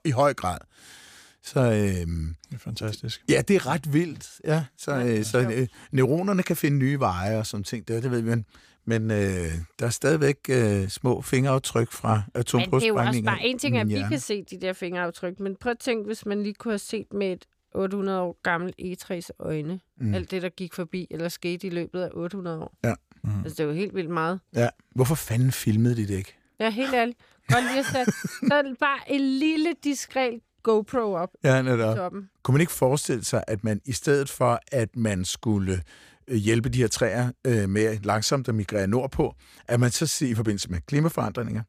i høj grad. Så øh, det er fantastisk. Ja, det er ret vildt. Ja. Så, øh, så, øh, så øh, neuronerne kan finde nye veje og sådan ting, det er, det ved vi, Men, men øh, der er stadigvæk øh, små fingeraftryk fra Men Det er jo også bare en ting, er, at vi kan se de der fingeraftryk. Men prøv at tænke, hvis man lige kunne have set med et. 800 år gammel e øjne. Mm. Alt det, der gik forbi eller skete i løbet af 800 år. Ja. Uh-huh. Altså, det er jo helt vildt meget. Ja. Hvorfor fanden filmede de det ikke? Ja, helt ærligt. Så er det bare en lille diskret GoPro op. Ja, netop. Op. Kunne man ikke forestille sig, at man i stedet for, at man skulle øh, hjælpe de her træer øh, med at langsomt at migrere nordpå, at man så sig, i forbindelse med klimaforandringer,